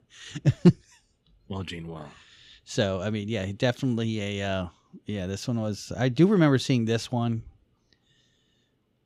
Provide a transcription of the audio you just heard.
well gene Wilder. Well. so i mean yeah definitely a uh yeah this one was i do remember seeing this one